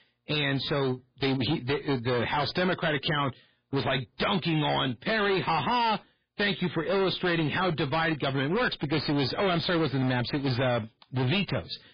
and so they, he, the, the house democrat account was like dunking on perry haha Thank you for illustrating how divided government works because it was. Oh, I'm sorry, it wasn't the maps. It was uh, the vetoes.